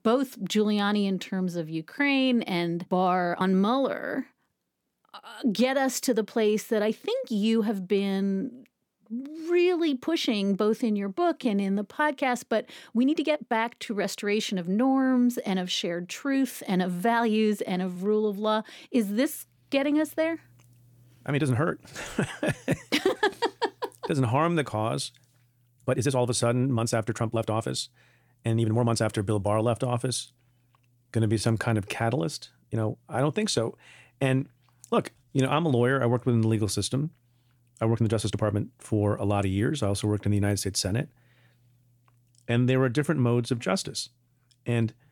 both Giuliani in terms of Ukraine and Barr on Mueller, uh, get us to the place that I think you have been. Really pushing both in your book and in the podcast, but we need to get back to restoration of norms and of shared truth and of values and of rule of law. Is this getting us there? I mean, it doesn't hurt, it doesn't harm the cause. But is this all of a sudden, months after Trump left office and even more months after Bill Barr left office, going to be some kind of catalyst? You know, I don't think so. And look, you know, I'm a lawyer, I worked within the legal system. I worked in the Justice Department for a lot of years. I also worked in the United States Senate. And there are different modes of justice. And,